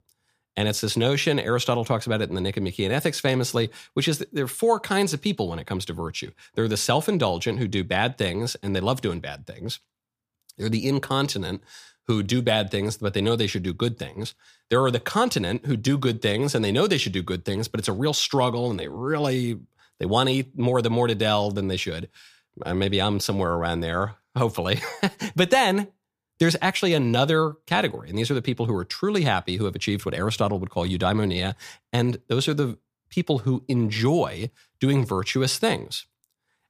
and it's this notion aristotle talks about it in the nicomachean ethics famously which is that there are four kinds of people when it comes to virtue there are the self-indulgent who do bad things and they love doing bad things they are the incontinent who do bad things but they know they should do good things there are the continent who do good things and they know they should do good things, but it's a real struggle and they really they want to eat more of the mortadell than they should. Maybe I'm somewhere around there, hopefully. but then there's actually another category. And these are the people who are truly happy, who have achieved what Aristotle would call eudaimonia, and those are the people who enjoy doing virtuous things